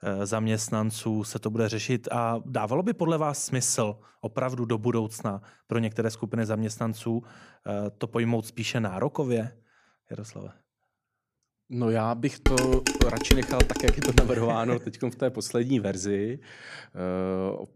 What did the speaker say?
zaměstnanců se to bude řešit? A dávalo by podle vás smysl opravdu do budoucna pro některé skupiny zaměstnanců to pojmout spíše nárokově, Jaroslave? No, já bych to radši nechal tak, jak je to navrhováno teď v té poslední verzi.